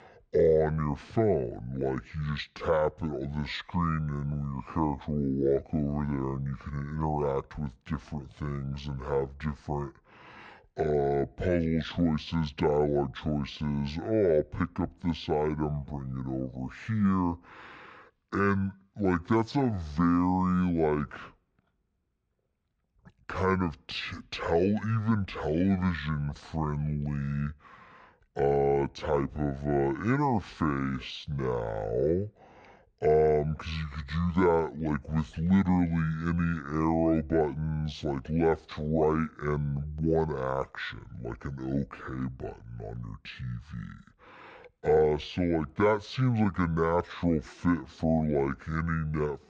on your phone. Like, you just tap it on the screen and your character will walk over there and you can interact with different things and have different uh, puzzle choices, dialogue choices. Oh, I'll pick up this item, bring it over here. And like, that's a very, like, kind of te- tell, even television friendly. Uh, type of uh, interface now because um, you could do that like with literally any arrow buttons, like left, right, and one action, like an OK button on your TV. Uh, so, like, that seems like a natural fit for like any